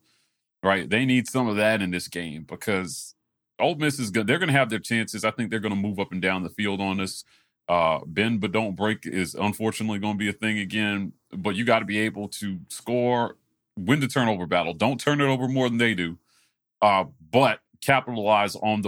right? They need some of that in this game because Old Miss is good. They're going to have their chances. I think they're going to move up and down the field on this. Uh, bend but don't break is unfortunately going to be a thing again, but you got to be able to score, win the turnover battle, don't turn it over more than they do, uh, but capitalize on